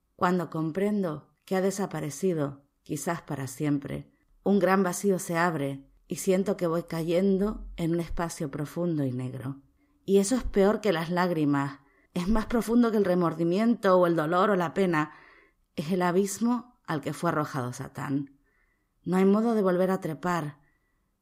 Cuando comprendo que ha desaparecido, quizás para siempre, un gran vacío se abre y siento que voy cayendo en un espacio profundo y negro. Y eso es peor que las lágrimas, es más profundo que el remordimiento o el dolor o la pena, es el abismo al que fue arrojado Satán. No hay modo de volver a trepar